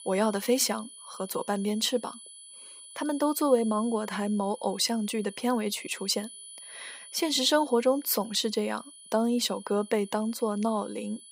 我要的飞翔》和《左半边翅膀》。它们都作为芒果台某偶像剧的片尾曲出现。现实生活中总是这样：当一首歌被当作闹铃